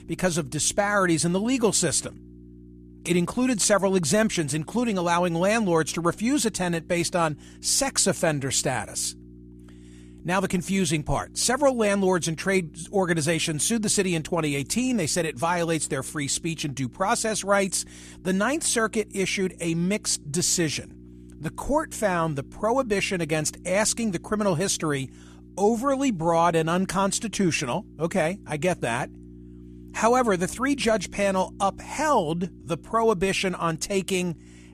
because of disparities in the legal system. It included several exemptions, including allowing landlords to refuse a tenant based on sex offender status. Now, the confusing part. Several landlords and trade organizations sued the city in 2018. They said it violates their free speech and due process rights. The Ninth Circuit issued a mixed decision. The court found the prohibition against asking the criminal history overly broad and unconstitutional. Okay, I get that. However, the three judge panel upheld the prohibition on taking